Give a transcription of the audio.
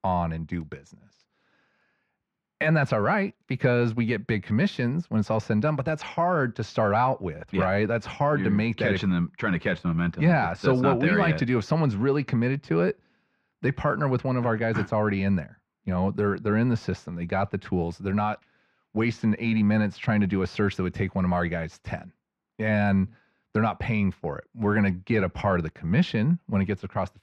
on and do business and that's all right because we get big commissions when it's all said and done but that's hard to start out with yeah. right that's hard You're to make catching if- them trying to catch the momentum yeah it, so what we like yet. to do if someone's really committed to it they partner with one of our guys that's already in there you know they're, they're in the system they got the tools they're not wasting 80 minutes trying to do a search that would take one of our guys 10 and they're not paying for it we're going to get a part of the commission when it gets across the